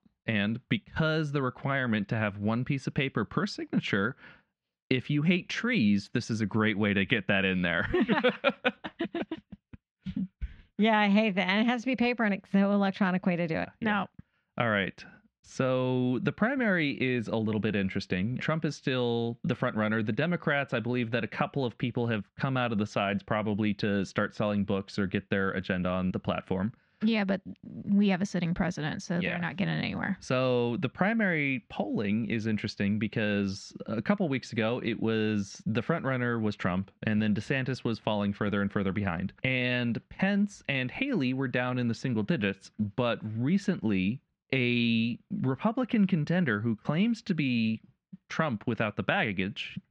and because the requirement to have one piece of paper per signature if you hate trees this is a great way to get that in there yeah i hate that and it has to be paper and it's no electronic way to do it yeah. no all right so the primary is a little bit interesting. Trump is still the front runner. The Democrats, I believe that a couple of people have come out of the sides probably to start selling books or get their agenda on the platform. Yeah, but we have a sitting president, so yeah. they're not getting anywhere. So the primary polling is interesting because a couple of weeks ago it was the front runner was Trump and then DeSantis was falling further and further behind and Pence and Haley were down in the single digits, but recently a Republican contender who claims to be Trump without the baggage,